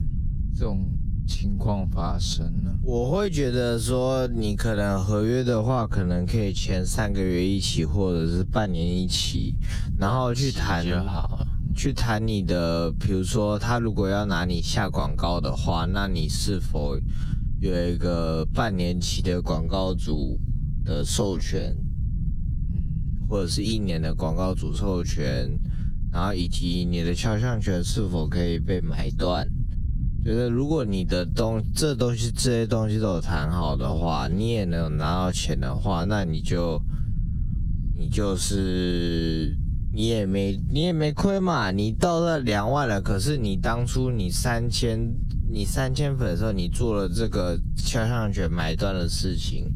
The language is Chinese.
这种情况发生了，我会觉得说，你可能合约的话，可能可以前三个月一起，或者是半年一起，然后去谈就好了。去谈你的，比、嗯、如说他如果要拿你下广告的话，那你是否有一个半年期的广告主的授权？嗯，或者是一年的广告主授权，然后以及你的肖像权是否可以被买断？就是如果你的东这东西这些东西都谈好的话，你也能拿到钱的话，那你就你就是你也没你也没亏嘛，你到这两万了，可是你当初你三千你三千粉丝你做了这个肖像权买断的事情